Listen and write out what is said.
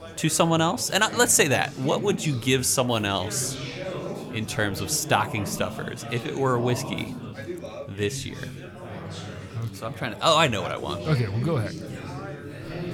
to someone else. And let's say that. What would you give someone else in terms of stocking stuffers if it were a whiskey this year? Okay. So I'm trying to. Oh, I know what I want. Okay, well, go ahead.